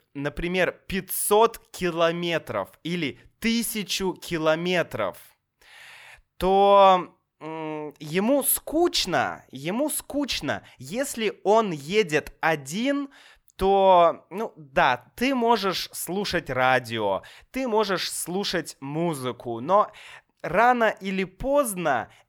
например 500 километров или тысячу километров то Ему скучно, ему скучно. Если он едет один, то, ну да, ты можешь слушать радио, ты можешь слушать музыку, но рано или поздно